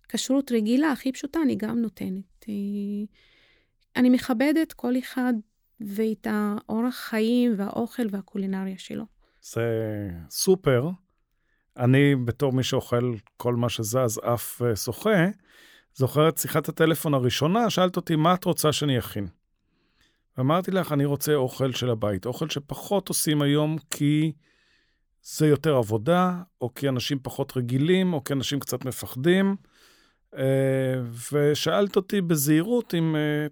כשרות רגילה, הכי פשוטה, אני גם נותנת. אני מכבדת כל אחד ואת האורח חיים והאוכל והקולינריה שלו. זה סופר. אני, בתור מי שאוכל כל מה שזז, אף שוחה, זוכרת שיחת הטלפון הראשונה, שאלת אותי, מה את רוצה שאני אכין? אמרתי לך, אני רוצה אוכל של הבית. אוכל שפחות עושים היום כי זה יותר עבודה, או כי אנשים פחות רגילים, או כי אנשים קצת מפחדים. Uh, ושאלת אותי בזהירות אם uh,